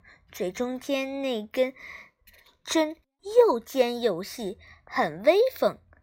，嘴中间那根针又尖又细，很威风